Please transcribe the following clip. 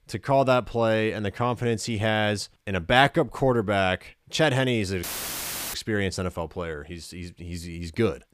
to call that play and the confidence he has in a backup quarterback, Chad Henney is an experienced NFL player. He's he's, he's, he's good.